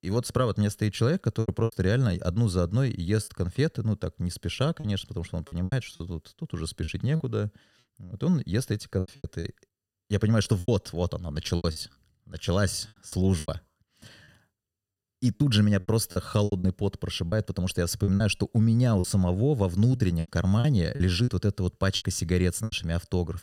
и вот справа от меня стоит человек, который просто реально одну за одной ест конфеты. Ну, так не спеша, конечно, потому что он понимает, что тут, тут уже спешить некуда. Вот он ест эти конфеты. Я понимаю, что вот-вот оно началось. Началась служба. И тут же меня просто холодный пот прошибает, потому что я вспоминаю, что у меня, у самого, во внутреннем кармане лежит вот эта вот пачка сигарет с нашими